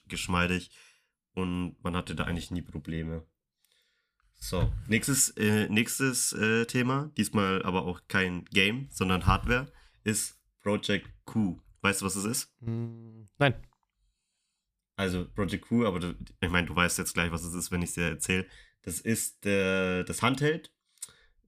geschmeidig. Und man hatte da eigentlich nie Probleme. So, nächstes, äh, nächstes äh, Thema. Diesmal aber auch kein Game, sondern Hardware ist Project Q. Weißt du, was es ist? Nein. Also, Project Q, aber du, ich meine, du weißt jetzt gleich, was es ist, wenn ich es dir erzähle. Das ist der, das Handheld,